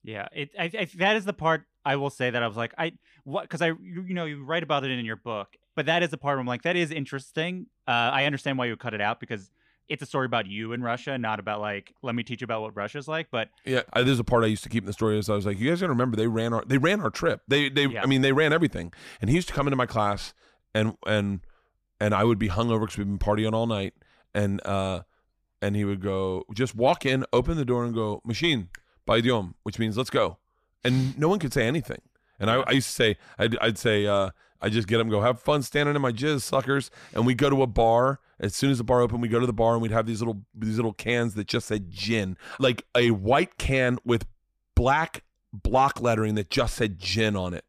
yeah it I, I, that is the part i will say that i was like i what cuz i you know you write about it in your book but that is the part where i'm like that is interesting uh i understand why you would cut it out because it's a story about you in russia not about like let me teach you about what russia is like but yeah there's a part i used to keep in the story Is i was like you guys going to remember they ran our they ran our trip they they yeah. i mean they ran everything and he used to come into my class and and and i would be hung over cuz we've been partying all night and uh and he would go just walk in, open the door, and go machine byidyum, which means let's go. And no one could say anything. And I, I used to say I'd, I'd say uh, I'd just get him go have fun standing in my jizz, suckers. And we would go to a bar as soon as the bar opened. We go to the bar and we'd have these little these little cans that just said gin, like a white can with black block lettering that just said gin on it.